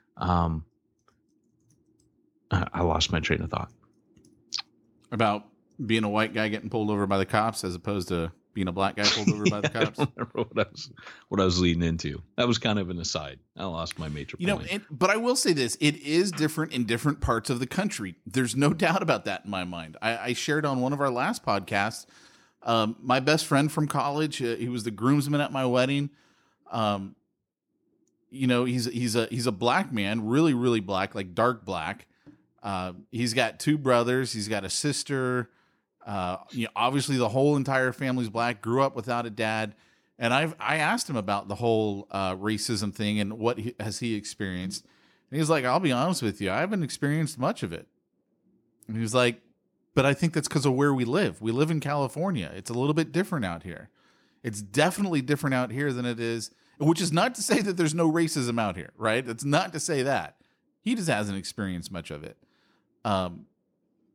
um, I lost my train of thought about being a white guy getting pulled over by the cops, as opposed to being a black guy pulled over yeah, by the cops, I don't what, I was, what I was leading into. That was kind of an aside. I lost my major, you point. Know, and, but I will say this. It is different in different parts of the country. There's no doubt about that. In my mind, I, I shared on one of our last podcasts, um, my best friend from college, uh, he was the groomsman at my wedding. Um, you know, he's, he's a, he's a black man, really, really black, like dark black. Uh, he's got two brothers. He's got a sister. Uh, you know, obviously, the whole entire family's black. Grew up without a dad. And I, I asked him about the whole uh, racism thing and what he, has he experienced. And he was like, "I'll be honest with you, I haven't experienced much of it." And he was like, "But I think that's because of where we live. We live in California. It's a little bit different out here. It's definitely different out here than it is. Which is not to say that there's no racism out here, right? It's not to say that he just hasn't experienced much of it." um